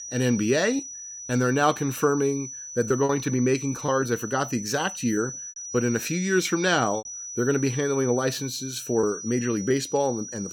and NBA and they're now confirming that they're going to be making cards. i forgot the exact year, but in a few years from now, they're going to be handling the licenses for major league baseball and the